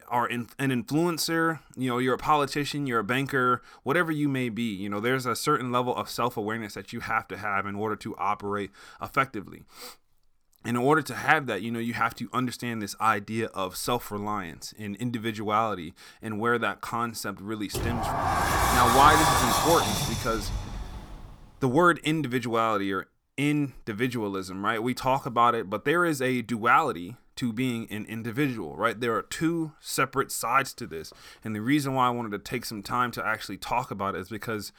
are in, an influencer you know you're a politician you're a banker whatever you may be you know there's a certain level of self-awareness that you have to have in order to operate effectively in order to have that you know you have to understand this idea of self-reliance and individuality and where that concept really stems from now why this is important is because the word individuality or individualism right we talk about it but there is a duality to being an individual, right? There are two separate sides to this, and the reason why I wanted to take some time to actually talk about it is because,